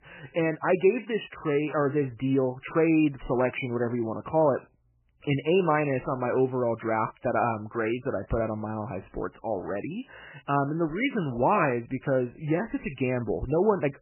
And I gave this trade or this deal trade selection, whatever you want to call it. In A minus on my overall draft that um, grades that I put out on Mile High Sports already. Um, and the reason why is because, yes, it's a gamble. No one,